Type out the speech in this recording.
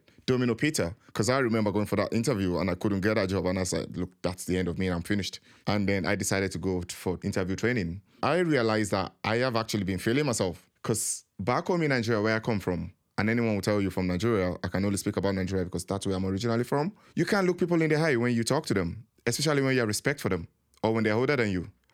Domino Peter, because I remember going for that interview and I couldn't get that job. And I said, Look, that's the end of me and I'm finished. And then I decided to go for interview training. I realized that I have actually been failing myself because back home in Nigeria, where I come from, and anyone will tell you from Nigeria, I can only speak about Nigeria because that's where I'm originally from. You can't look people in the eye when you talk to them, especially when you have respect for them or when they're older than you.